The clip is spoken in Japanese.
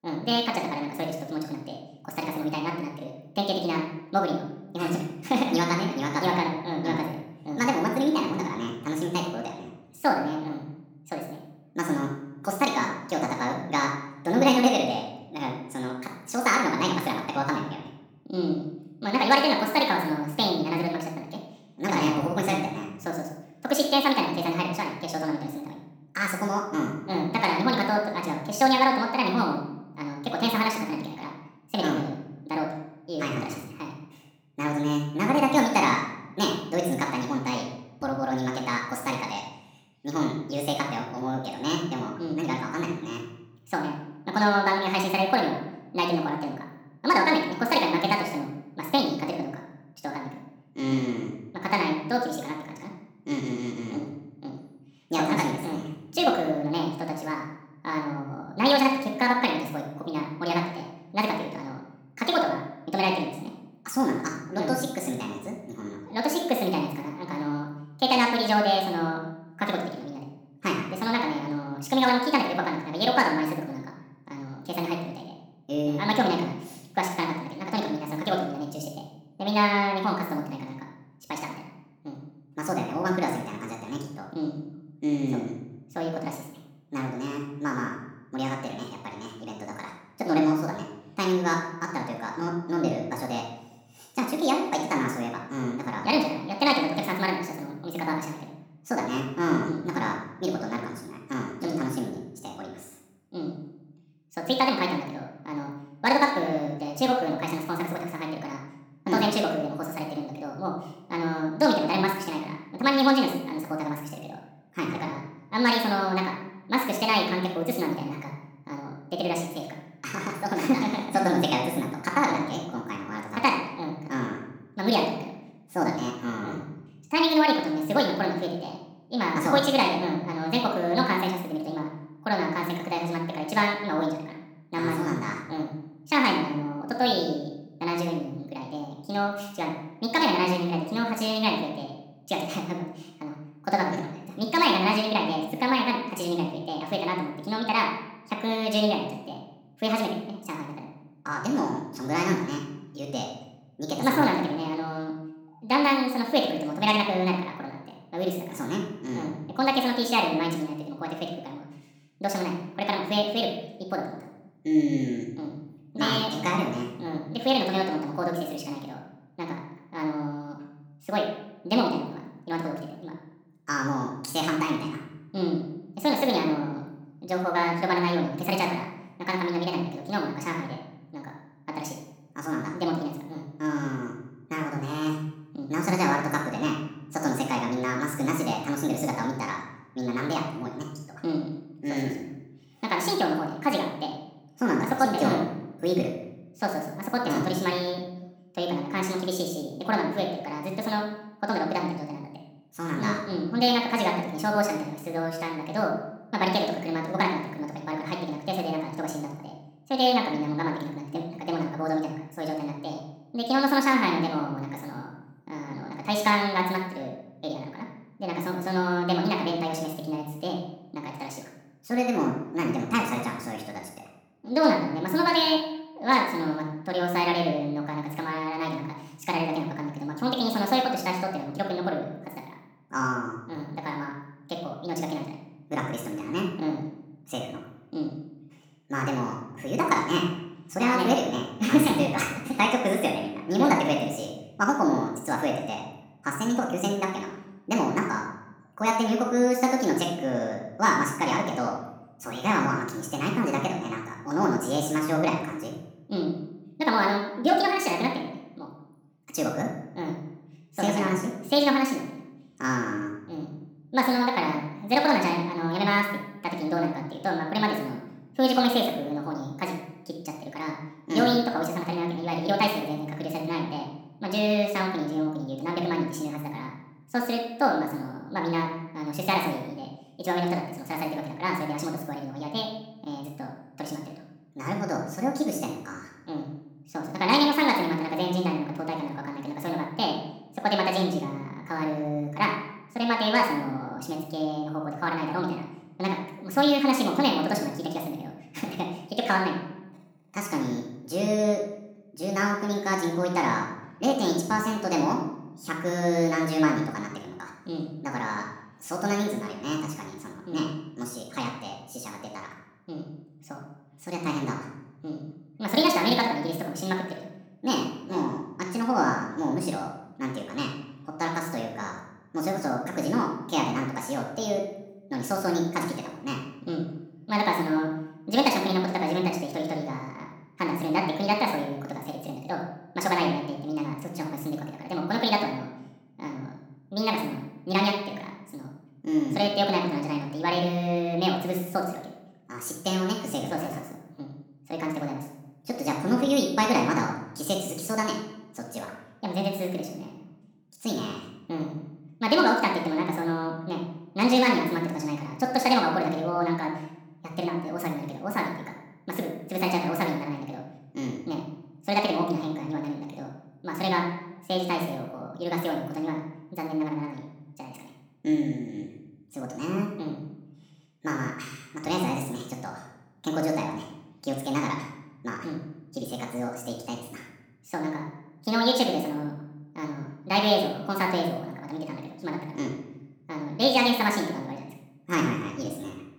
うん。で、勝っちゃったからなんかそれでちょっと気持ちよくなって、コスタリカ戦も見たいなってなってる典型的なモグリの日本人。にわかねにわかぜ。にわかの、うん、にわかぜ。うんうん、まあでもお祭りみたいなもんだからね、楽しみたいところだよね。そうだね、うん。そうですね。まあその、コスタリカ、今日戦うが、どのぐらいのレベルで、なんか、その、勝算あるのかないのかすら全く分かんないんだけどね。うん。まあなんか言われてるのは、コスタリカはその、スペインに7-0で負けちゃったんだっけなんかねから、ボコボコにされてたよね、うん。そうそうそう。得失点差みたいなのが計算に入るでしょ、あれ、決勝トーナメントに進むために。ああそこもうんうん、だから、日本に勝とうとあ違う決勝に上がろうと思ったら日本をあの結構点差離して勝たないといけないから攻めてくる、うん、だろうというはいはい、はい、ことらしいですね,、はい、なるほどね。流れだけを見たら、うんね、ドイツに勝った日本対ボロボロに負けたコスタリカで日本優勢かって思うけどねでも何があるか分かんないもんね、うん、そうね。まあ、この番組が配信される頃には泣いてるのか笑ってるのか、まあ、まだわかんないけどねコスタリカに負けたとしても、まあ、スペインに勝てるかどうかちょっとわかんないけどうんまあ勝たないと厳しいかなって感じかなうんうんうんうんうんうんいや楽しみですね、うんうん、中国のね人たちは、うん、あの内容じゃなくて結果ばっかり見てすごいみんな盛り上がっててなぜかというとあの掛け事が認められてるんですよねあそうなんだあっロトスみたいなやつ、うん、日本のロトシックスみたいなやつかななんかあの携帯のアプリ上でその掛け事できるのみんなではいはいでそのなんかねあの仕組みが俺も聞いたんだけどよくわかんなくてなんかイエローカードの枚数とかもなんかあの計算に入ってるみたいでへえ、うん、あんまり興味ないから詳しく聞かなかったんだけどなんかとにかくみんなその掛け事にみんな熱中しててでみんな日本勝つと思ってないからなんか失敗したみたいな、うん、まあそうだよね大盤狂わせみたいな感じだったよねきっとうん,うんそ,うそういうことらしいですねなるほどねまあまあ盛り上がってるねやっぱりねイベントだからちょっと俺もそうだね、うん、タイミングがあったらというかの飲んでる場所でじゃあ中継やるとか言ってたなそういえばうんだからやるんじゃないやってないとだってお客さん集まらないでしょそのお店かバーか知ゃないけどそうだねうん、うん、だから見ることになるかもしれない、うん、ちょっと楽しみにしております、うん、そうツイッターでも書いたんだけどあのワールドカップって中国の会社のスポンサーがすごいたくさん入ってるから、まあ、当然中国でも放送されてるんだけど、うん、もうあのどう見ても誰もマスクしてないから、まあ、たまに日本人の,あのサポーターがマスクしてるけど、はいはい、だからあんまりそのなんかマスクしてない観客を映すなみたいななんかあの出てるらしいよ政府からああそうなんだ 外の世界映すなとカタールだっけ、うん、今回のワールドカップカタールだねうんカタール、うん、まあ無理あると思うけどそうだねうん、うん、タイミングの悪いことにねすごい今コロナ増えてて今そ過去一ぐらいで、うん、あの全国の感染者数で見ると今コロナ感染拡大始まってから一番今多いんじゃないかなあ、そうなんだ。うん。上海もね、あの、おととい70人ぐらいで、昨日、違うな、3日前が70人ぐらいで、昨日80人ぐらいに増えて、違う違う、待って、あの、言葉が出てこない。3日前が70人ぐらいで、2日前が80人ぐらいに増えて、あ、増えたなと思って、昨日見たら110人ぐらいになっちゃって、増え始めてんだよね、上海の中でも。あ、でも、そんぐらいなんだね、言うて。桁桁たまあそうなんだけどね、あのー、だんだんその増えてくるともう止められなくなるからコロナって、まあ、ウイルスだからそう、ねうんうん、でこんだけその PCR 毎日みんなやっててもこうやって増えてくるからもうどうしようもない、ね、これからも増え増える一方だと思う多分。うんうんで増えるの止めようと思ったらもう行動規制するしかないけどなんかあのー、すごいデモみたいなものが。いろんなとこで起きてて今ああもう規制反対みたいなうんそういうのすぐにあの情報が広まらないようにあの消されちゃうからなかなかみんな見れないんだけど昨日もなんか上海でなんかあったらしいよあそうなんだデモ的なやつがうん,うーんなるほどね、うん、なおさらじゃあワールドカップでね外の世界がみんなマスクなしで楽しんでる姿を見たらみんななんでやって思うよねきっとうんそうそうそう、うん、なんかあの新疆の方で火事があってそうなんだあそこって、うん、ウイグルそうそうそうあそこってその取り締まりというかなんだ監視も厳しいしでコロナも増えてるからずっとそのほとんどロックダウンみたいな状態なんだってそうなんだ、うんうん、ほんでなんか火事があった時に消防車みたいなのが出動したんだけどまあ、バリケードとか車と動かなくなってる車とかいっぱいあるから入っていけなくて、それでなんか人が死んだとかで、それでなんかみんなもう我慢できなくなって、なんかデモなのか暴動みたいなのか、そういう状態になって、で、昨日のその上海のデモもなんかその、のなんか大使館が集まってるエリアなのかな。で、なんかそのデモになんか連帯を示す的なやつで、なんかやってたらしいわ。それでも、何、でも逮捕されちゃうの、そういう人たちって。どううなんだろうね、まあ、その場ではその、まあ、取り押さえられるのか,なんか捕まらないでなんか叱られるだけなのかわかんないけど、まあ、基本的にそ,のそういうことした人っていうのはもう記録に残るはずだからあ、うん、だからまあ結構命がけなんじゃないブラックリストみたいなね、うん、政府の、うん、まあでも冬だからねそりゃ増えるよね,ね感染というか 体調崩すよねみんな日本だって増えてるし、うん、まあ、香港も実は増えてて8,000人とか9,000人だっけなでもなんかこうやって入国した時のチェックはまあしっかりあるけどそれ以外はもうあんま気にしてない感じだけどねなんかおのおの自衛しましょうぐらいな感じうんだからもうあの病気の話じゃなくなってんだよねもう中国うん政治の話政治の話になってるね。あーうん、まあそのだからゼロコロナじゃあのやめますって言った時にどうなるかっていうと、まあ、これまでその封じ込め政策の方に舵切っちゃってるから病院とかお医者さんが足りないわけね、うん、いわゆる医療体制が全然隔離されてないので、まあ、13億人14億人でいうと何百万人って死ぬはずだからそうするとまあそのまあみんなあの出世争いで一番上の人だってその晒されてるわけだからそれで足元救われるのが嫌でえずっと取り締まってるとなるほどそれを危惧してんのかうんそうそうだから来年の3月にまた全人代なのか党大会なのか分かんないけどなんかそういうのがあってそこでまた人事が変わるからそれまではその締め付けの方向で変わらないだろうみたいななんかもうそういう話も、も去年も一昨年もなんか聞いた気がするんだけど だから結局変わんない、ね、確かに十何億人か人口いたら0.1%でも百何十万人とかになってくるのか、うん、だから相当な人数になるよね、確かに。そのねうん、もし流行って死者が出たら。うん、そうそれは大変だわ、うん、まあそれに出してアメリカとか、ね、イギリスとかも死にまくってるじゃん。ねえねもうあっちの方はもうむしろなんていうかねほったらかすというかもうそれこそ各自のケアで何とかしようっていうのに早々にかじきってたもんね。うん、まあだからその自分たちの国のことだから自分たちで一人一人が。判断するんだって国だったらそういうことが成立するんだけどまあしょうがないよねって言ってみんながそっちの方向に進んでいくわけだからでもこの国だとあの,あのみんながその睨み合ってるからその、うん、それって良くないことなんじゃないのって言われる目を潰そうとするわけよねあ,あ失点をね防ぐみたいなそうそうそうそうん、そういう感じでございますちょっとじゃあこの冬いっぱいぐらいまだ規制続きそうだねそっちはいやもう全然続くでしょうね。きついね。うん。まあデモが起きたって言っても、なんかそのね、何十万人集まってとかじゃないから、ちょっとしたデモが起こるだけで、うおー、なんかやってるなって大騒ぎになるけど、大騒ぎっていうか、まあ、すぐ潰されちゃうから大騒ぎにもならないんだけど、うん。ね、それだけでも大きな変化にはなるんだけど、まあそれが政治体制をこう揺るがすようなことには、残念ながらならない。じゃないですかねうーんそういうことねうんまあまあまあとりあえずあれですねちょっと健康状態はね気をつけながらまあ、うん、日々生活をしていきたいですなそうなんか昨日 YouTube でその,あのライブ映像コンサート映像をなんかまた見てたんだけど暇だったからレイジ・アゲンス・タマシンっていうバンドがあるじゃないですかはいはいはいいいですね